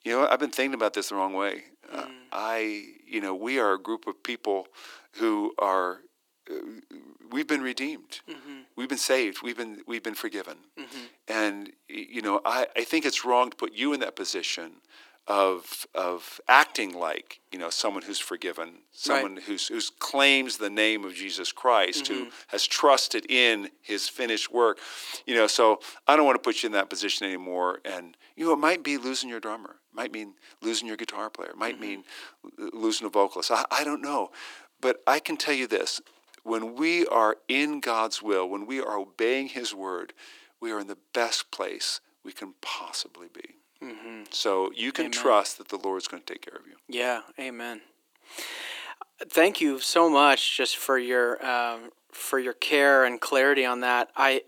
you know, I've been thinking about this the wrong way. Uh, mm. I, you know, we are a group of people who are. We've been redeemed. Mm-hmm. We've been saved. We've been we've been forgiven. Mm-hmm. And you know, I, I think it's wrong to put you in that position of of acting like you know someone who's forgiven, someone right. who who's claims the name of Jesus Christ, mm-hmm. who has trusted in His finished work. You know, so I don't want to put you in that position anymore. And you know, it might be losing your drummer, might mean losing your guitar player, might mm-hmm. mean losing a vocalist. I, I don't know, but I can tell you this. When we are in God's will, when we are obeying His word, we are in the best place we can possibly be. Mm-hmm. So you can amen. trust that the Lord's going to take care of you. Yeah. Amen. Thank you so much just for your. Uh... For your care and clarity on that, I,